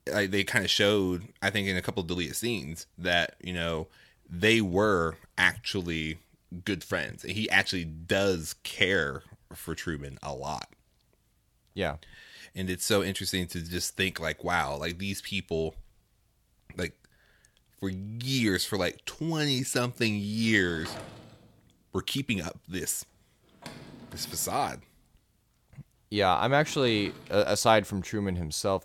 like they kind of showed, I think, in a couple of deleted scenes, that you know they were actually good friends, and he actually does care for Truman a lot, yeah, and it's so interesting to just think like, wow, like these people like for years, for like twenty something years, were keeping up this this facade. Yeah, I'm actually aside from Truman himself,